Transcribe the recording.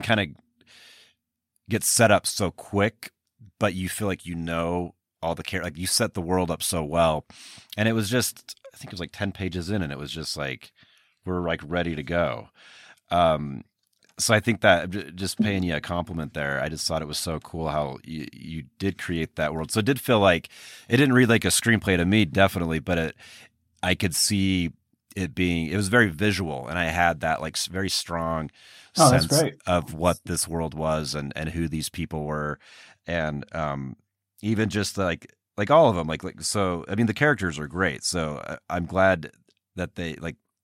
kind of gets set up so quick, but you feel like you know all the care like you set the world up so well and it was just i think it was like 10 pages in and it was just like we we're like ready to go um so i think that just paying you a compliment there i just thought it was so cool how you you did create that world so it did feel like it didn't read like a screenplay to me definitely but it i could see it being it was very visual and i had that like very strong oh, sense of what this world was and and who these people were and um even just like like all of them like like so I mean the characters are great so I, I'm glad that they like